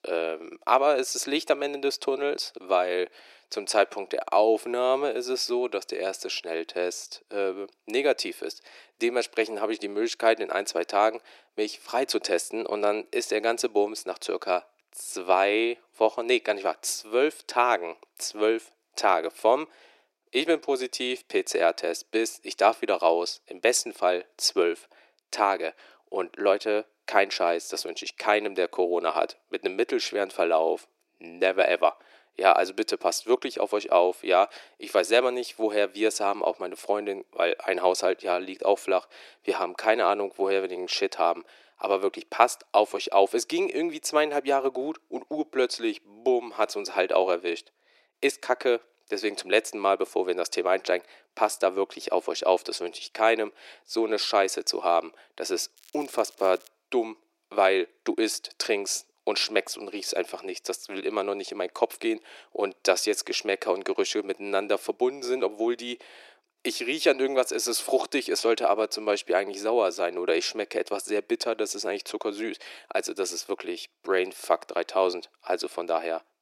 ähm, aber es ist Licht am Ende des Tunnels, weil zum Zeitpunkt der Aufnahme ist es so, dass der erste Schnelltest äh, negativ ist. Dementsprechend habe ich die Möglichkeit, in ein, zwei Tagen mich freizutesten und dann ist der ganze Bums nach circa zwei Wochen, nee, gar nicht wahr, zwölf Tagen. Zwölf Tage vom Ich bin positiv, PCR-Test, bis ich darf wieder raus, im besten Fall zwölf Tage. Und Leute. Kein Scheiß, das wünsche ich keinem, der Corona hat. Mit einem mittelschweren Verlauf, never ever. Ja, also bitte passt wirklich auf euch auf. Ja, ich weiß selber nicht, woher wir es haben, auch meine Freundin, weil ein Haushalt ja liegt auch flach. Wir haben keine Ahnung, woher wir den Shit haben. Aber wirklich, passt auf euch auf. Es ging irgendwie zweieinhalb Jahre gut und urplötzlich, bumm, hat es uns halt auch erwischt. Ist kacke, deswegen zum letzten Mal, bevor wir in das Thema einsteigen, passt da wirklich auf euch auf. Das wünsche ich keinem, so eine Scheiße zu haben. Das ist unfassbar... Dumm, weil du isst, trinkst und schmeckst und riechst einfach nichts. Das will immer noch nicht in meinen Kopf gehen und dass jetzt Geschmäcker und Gerüche miteinander verbunden sind, obwohl die, ich rieche an irgendwas, es ist fruchtig, es sollte aber zum Beispiel eigentlich sauer sein oder ich schmecke etwas sehr bitter, das ist eigentlich zuckersüß. Also das ist wirklich brainfuck3000, also von daher